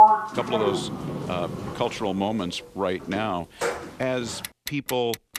couple of those uh, cultural moments right now, as people